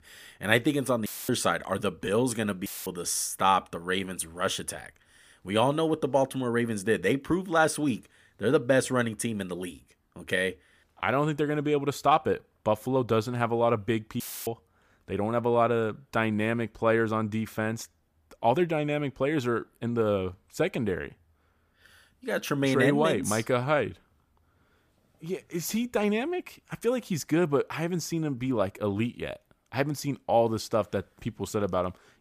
And I think it's on the other side. Are the Bills going to be able to stop the Ravens' rush attack? We all know what the Baltimore Ravens did. They proved last week they're the best running team in the league. Okay. I don't think they're going to be able to stop it. Buffalo doesn't have a lot of big people, they don't have a lot of dynamic players on defense. All their dynamic players are in the secondary. You got Tremaine Trey White, Micah Hyde. Yeah, is he dynamic? I feel like he's good, but I haven't seen him be like elite yet. I haven't seen all the stuff that people said about him.